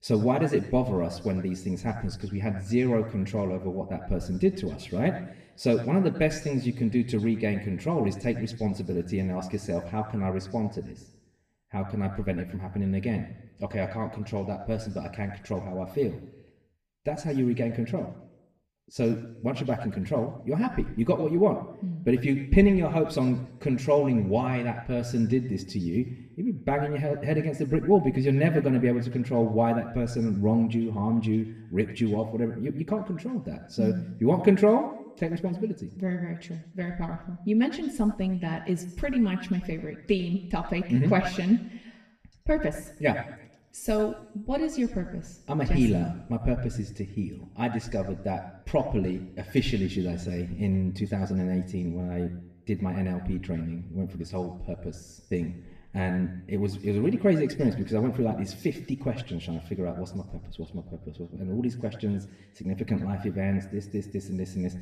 So, why does it bother us when these things happen? Because we had zero control over what that person did to us, right? So, one of the best things you can do to regain control is take responsibility and ask yourself, how can I respond to this? How can I prevent it from happening again? Okay, I can't control that person, but I can control how I feel. That's how you regain control. So once you're back in control, you're happy. You got what you want. Mm. But if you're pinning your hopes on controlling why that person did this to you, you'll be banging your he- head against the brick wall because you're never going to be able to control why that person wronged you, harmed you, ripped you off, whatever. You, you can't control that. So mm. if you want control, Take responsibility. Very, very true. Very powerful. You mentioned something that is pretty much my favorite theme, topic, mm-hmm. question purpose. Yeah. So, what is your purpose? I'm a Jessica? healer. My purpose is to heal. I discovered that properly, officially, should I say, in 2018 when I did my NLP training, went through this whole purpose thing. And it was, it was a really crazy experience because I went through like these fifty questions trying to figure out what's my purpose, what's my purpose, what's my, and all these questions, significant life events, this, this, this, and this, and this.